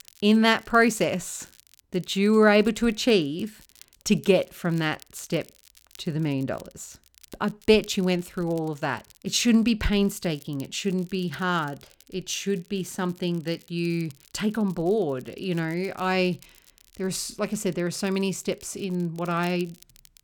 in that process that you were able to achieve to get from that step to the million dollars. I bet you went through all of that. It shouldn't be painstaking, it shouldn't be hard. It should be something that you take on board. You know, I there is like I said, there are so many steps in what I